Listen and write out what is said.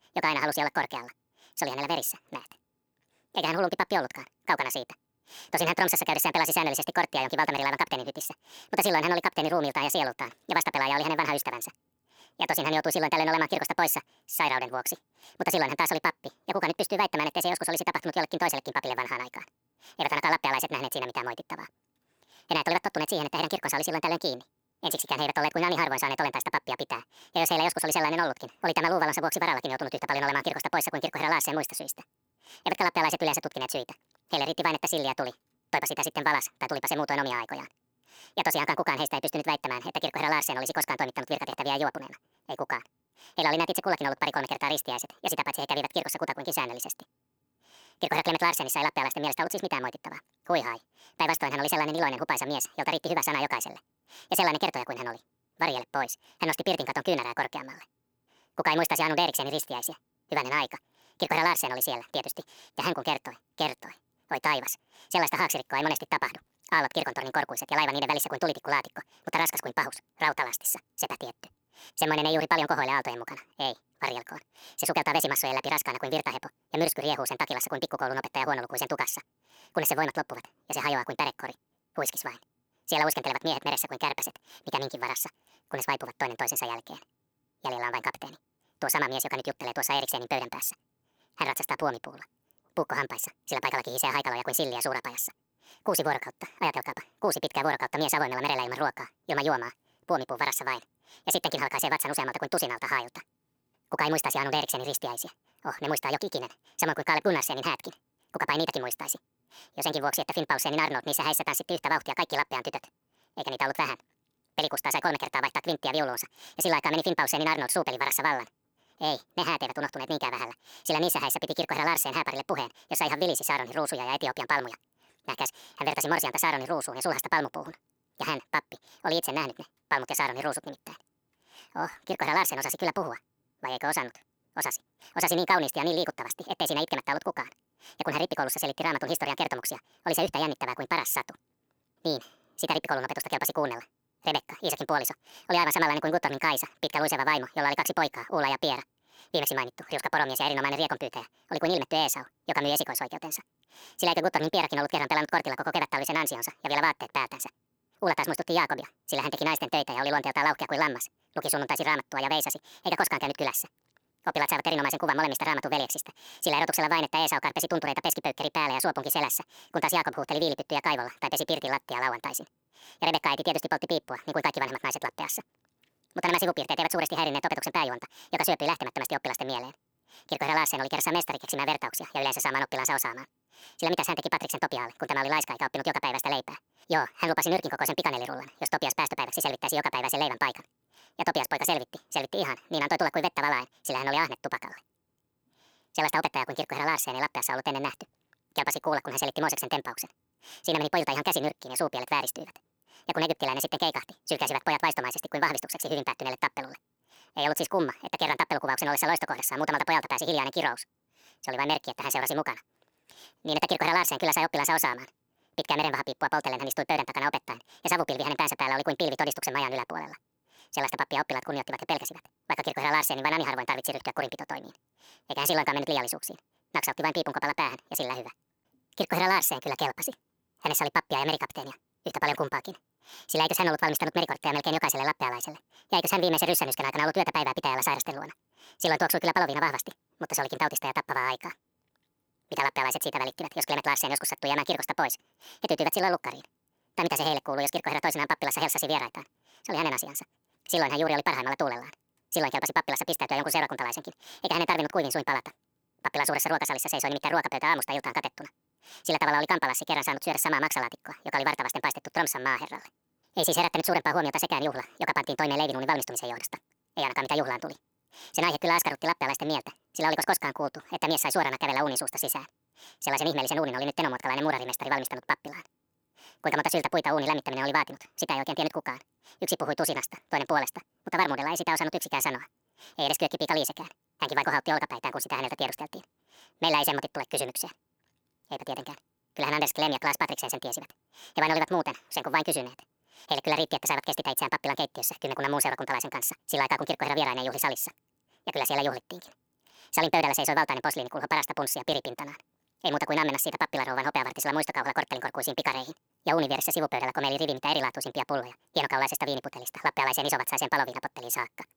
joka aina halusi olla korkealla. Se oli hänellä verissä, näet. Eikä hän hullumpi pappi ollutkaan, kaukana siitä. Tosin hän Tromsassa käydessään pelasi säännöllisesti korttia jonkin valtamerilaivan kapteenin hytissä, mutta silloin hän oli kapteeni ruumiiltaan ja sielultaan, ja vastapelaaja oli hänen vanha ystävänsä. Ja tosin hän joutui silloin tällöin olemaan kirkosta poissa sairauden vuoksi, mutta silloin hän taas oli pappi, ja kuka nyt pystyy väittämään, ettei se joskus olisi tapahtunut jollekin toisellekin papille vanhaan aikaan. Eivät ainakaan lappealaiset nähneet siinä mitään moitittavaa. He näet olivat tottuneet siihen, että heidän kirkkonsa oli silloin tällöin kiinni. Ensiksikään he eivät olleet kuin Ani harvoin saaneet olentaista pappia pitää. Ja jos heillä joskus oli sellainen ollutkin, oli tämä luuvalonsa vuoksi varallakin joutunut yhtä paljon olemaan kirkosta poissa kuin kirkkoherra laaseen muista syistä eivätkä lappealaiset yleensä tutkineet syitä. Heille riitti vain, että silliä tuli. Toipa sitä sitten valas, tai tulipa se muutoin omia aikojaan. Ja tosiaankaan kukaan heistä ei pystynyt väittämään, että kirkkoherra Larsen olisi koskaan toimittanut virkatehtäviä ja juopuneena. Ei kukaan. Heillä oli näet itse kullakin ollut pari-kolme kertaa ristiäiset, ja sitä paitsi he kävivät kirkossa kutakuinkin säännöllisesti. Kirkoherra Klemet Larsenissa ei lappealaisten mielestä ollut siis mitään moitittavaa. Huihai. Päinvastoin hän oli sellainen iloinen hupaisa mies, jolta riitti hyvä sana jokaiselle. Ja sellainen kertoja kuin hän oli. Varjele pois. Hän nosti pirtin katon kyynärää korkeammalle. Kuka ei muistaisi Anu Deerikseni ristiäisiä. Hyvänen aika. Kirkoherra Larsen oli siellä, tietysti. Ja hän kun kertoi, kertoi. Oi taivas. Sellaista haaksirikkoa ei monesti tapahdu. Aallot kirkontornin korkuiset ja laiva niiden välissä kuin tulitikku laatikko, mutta raskas kuin pahus, rautalastissa, sepä tietty. Semmoinen ei juuri paljon kohoile aaltojen mukana, ei varjelkoon. Se sukeltaa vesimassojen läpi raskaana kuin virtahepo, ja myrsky riehuu sen takilassa kuin pikkukoulun opettaja huonolukuisen tukassa, kunnes se voimat loppuvat, ja se hajoaa kuin pärekkori. Huiskis vain. Siellä uskentelevat miehet meressä kuin kärpäset, mikä minkin varassa, kunnes vaipuvat toinen toisensa jälkeen. Jäljellä on vain kapteeni. Tuo sama mies, joka nyt juttelee tuossa erikseenin pöydän päässä. Hän ratsastaa puomipuulla. Puukko hampaissa, sillä paikallakin hisee haikaloja kuin silliä suurapajassa. Kuusi vuorokautta, ajatelkaapa. Kuusi pitkää vuorokautta mies avoimella merellä ilman ruokaa ilman juomaa, puomipuun varassa vain. Ja sittenkin halkaisee vatsan useammalta kuin tusinalta hailta. Kuka ei muistaisi Anu Eriksenin ristiäisiä? Oh, ne muistaa jokikinen, samoin kuin Kaleb Gunnarsenin häätkin. Kuka ei niitäkin muistaisi? Jo senkin vuoksi, että Finn Paulsenin Arnold niissä häissä tanssitti yhtä vauhtia kaikki lappean tytöt. Eikä niitä ollut vähän. Pelikustaa sai kolme kertaa vaihtaa kvinttiä viuluunsa, ja sillä aikaa meni Finn Paulsenin Arnold suupelin varassa vallan. Ei, ne häät eivät unohtuneet niinkään vähällä, sillä niissä häissä piti kirkkoherra Larseen hääparille puheen, jossa ihan vilisi Saaronin ruusuja ja Etiopian palmuja. Nähkäs, hän vertasi morsianta Saaronin ruusuun ja sulhasta palmupuuhun. Ja hän, pappi, oli itse nähnyt ne, palmut ja Saaronin ruusut nimittäin. Oh, kirkkoherra Larsen osasi kyllä puhua. Vai eikö osannut? Osasi. Osasi niin kauniisti ja niin liikuttavasti, ettei siinä itkemättä ollut kukaan. Ja kun hän rippikoulussa selitti raamatun historian kertomuksia, oli se yhtä jännittävää kuin paras satu. Niin, sitä rippikoulun opetusta kelpasi kuunnella. Rebekka, Iisakin puoliso, oli aivan samanlainen kuin Guttormin Kaisa, pitkä luiseva vaimo, jolla oli kaksi poikaa, Uula ja Piera, Viimeksi mainittu, riuska poromies ja erinomainen riekonpyytäjä, oli kuin ilmetty ESAU, joka myi esikoisoikeutensa. Sillä eikö Guttormin pierakin ollut kerran pelannut kortilla koko kevät talvisen ansionsa ja vielä vaatteet päältänsä. Uula taas muistutti Jaakobia, sillä hän teki naisten töitä ja oli luonteeltaan lauhkea kuin lammas, luki sunnuntaisi raamattua ja veisasi, eikä koskaan käynyt kylässä. Oppilat saavat erinomaisen kuvan molemmista raamatun veljeksistä, sillä erotuksella vain, että Eesau karpesi tuntureita peskipöykkeri päälle ja suopunkin selässä, kun taas Jaakob huuhteli viilipyttyjä kaivolla tai pesi pirtin lattia lauantaisin. Ja Rebekka äiti tietysti poltti piippua, niin kuin kaikki vanhemmat naiset Lappeassa. Mutta nämä sivupiirteet eivät suuresti häirinneet opetuksen pääjuonta, joka syöpyi lähtemättömästi oppilasten mieleen. Kirkoherra Larsen oli kerrassaan mestari keksimään vertauksia ja yleensä saamaan oppilaansa osaamaan. Sillä mitäs hän teki Patriksen topiaalle, kun tämä oli laiskaika oppinut joka päivästä leipää? Joo, hän lupasi nyrkin kokoisen pikanellirullan, jos Topias päästöpäiväksi selvittäisi joka päiväisen leivän paikan. Ja Topias poika selvitti, selvitti ihan, niin antoi tulla kuin vettä valaen, sillä hän oli ahnet tupakalle. Sellaista opettajaa kuin kirkkoherra Larsen ei Lappeassa ollut ennen nähty. Kelpasi kuulla, kun hän selitti Mooseksen tempauksen. Siinä meni poilta ihan käsi nyrkkiin ja suupielet vääristyivät. Ja kun egyptiläinen sitten keikahti, sylkäisivät pojat vaistomaisesti kuin vahvistukseksi hyvin päättyneelle tappelulle. Ei ollut siis kumma, että kerran tappelukuvauksen ollessa loistokohdassaan muutamalta pojalta pääsi hiljainen kirous. Se oli vain merkki, että hän seurasi mukana. Niin, että kirkkoherra Larsen kyllä sai oppilansa osaamaan. Pitkää merenvahapiippua poltellen hän istui pöydän takana opettaen, ja savupilvi hänen päänsä päällä oli kuin pilvi todistuksen majan yläpuolella. Sellaista pappia oppilaat kunnioittivat ja pelkäsivät, vaikka kirkkoherra Larsenin niin vain aniharvoin tarvitsi ryhtyä kurinpitotoimiin. toimiin Eikä hän silloinkaan mennyt liiallisuuksiin. Naksautti vain piipun kopalla päähän, ja sillä hyvä. Kirkkoherra Larsen kyllä kelpasi. Hänessä oli pappia ja merikapteenia, yhtä paljon kumpaakin. Sillä eikös hän ollut valmistanut merikortteja melkein jokaiselle lappealaiselle. Ja eikös hän viimeisen ryssänyskän aikana ollut työtä päivää pitäjällä sairasten luona. Silloin tuoksui kyllä paloviina vahvasti, mutta se olikin tautista ja tappavaa aikaa. Mitä lappealaiset siitä välittivät, jos Klemet Larsen joskus sattui jäämään kirkosta pois? He tyytyivät silloin lukkariin, tai mitä se heille kuulu, jos kirkkoherra toisinaan pappilassa helsasi vieraitaan. Se oli hänen asiansa. Silloin hän juuri oli parhaimmalla tuulellaan. Silloin kelpasi pappilassa pistäytyä jonkun seurakuntalaisenkin, eikä hänen tarvinnut kuivin suin palata. Pappilan suuressa ruokasalissa seisoi nimittäin ruokapöytä aamusta iltaan katettuna. Sillä tavalla oli Kampalassi kerran saanut syödä samaa maksalaatikkoa, joka oli vartavasten paistettu Tromsan maaherralle. Ei siis herättänyt suurempaa huomiota sekään juhla, joka pantiin toimeen leivinuunin valmistumisen johdosta. Ei ainakaan mitä juhlaan tuli. Sen aihe kyllä askarutti lappealaisten mieltä, sillä oliko koskaan kuultu, että mies sai suorana kävellä uunin suusta sisään. Sellaisen ihmeellisen uunin oli nyt tenomotkalainen murarimestari valmistanut pappilaan. Kuinka monta syltä puita uunin lämmittäminen oli vaatinut, sitä ei oikein tiennyt kukaan. Yksi puhui tusinasta, toinen puolesta, mutta varmuudella ei sitä osannut yksikään sanoa. Ei edes kyökki piika liisekään. Hänkin vain kohautti olkapäitään, kun sitä häneltä tiedusteltiin. Meillä ei semmotit tule kysymykseen. Eipä tietenkään. Kyllähän Anders Klem ja Klaas Patrikseen sen tiesivät. He vain olivat muuten, sen kuin vain kysyneet. Heille kyllä riitti, että saivat kestitä itseään pappilan keittiössä kymmenkunnan muun seurakuntalaisen kanssa – sillä aikaa kun kirkkoherra vierainen juhli salissa. Ja kyllä siellä juhlittiinkin. Salin pöydällä seisoi valtainen posliinikulho parasta punssia piripintanaan. Ei muuta kuin ammenna siitä pappilarouvan hopeavartisella muistokauhalla korttelin korkuisiin pikareihin. Ja uunin vieressä sivupöydällä komeili rivi mitä erilaatuisimpia pulloja, hienokaulaisesta viiniputelista, lappealaiseen isovatsaiseen paloviinapotteliin saakka.